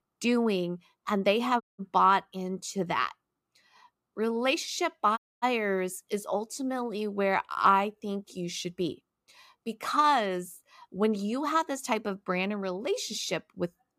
doing. And they have bought into that. Relationship buyers is ultimately where I think you should be. Because when you have this type of brand and relationship with